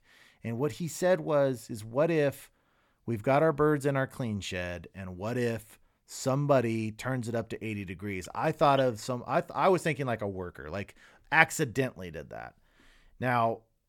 And what he said was is what if we've got our birds in our clean shed and what if somebody turns it up to 80 degrees? I thought of some I, th- I was thinking like a worker like accidentally did that now,